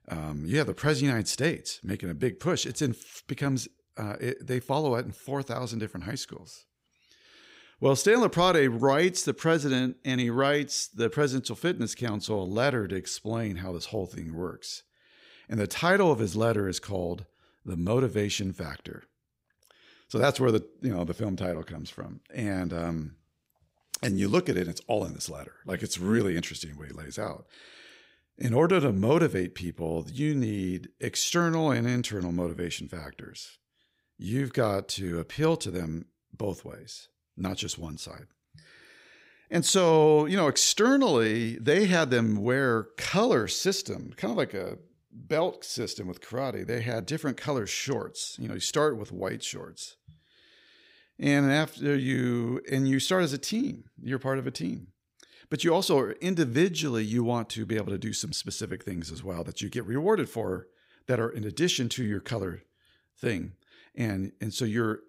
Um, yeah, the President of the United States making a big push. It's in, f- becomes, uh, it, they follow it in 4,000 different high schools. Well, Stan Le Prade writes the president and he writes the Presidential Fitness Council a letter to explain how this whole thing works. And the title of his letter is called The Motivation Factor. So that's where the, you know, the film title comes from. And, um, and you look at it and it's all in this letter. Like it's really interesting way he lays out. In order to motivate people, you need external and internal motivation factors. You've got to appeal to them both ways, not just one side. And so, you know, externally, they had them wear color system, kind of like a belt system with karate. They had different color shorts. You know, you start with white shorts and after you and you start as a team you're part of a team but you also individually you want to be able to do some specific things as well that you get rewarded for that are in addition to your color thing and and so you're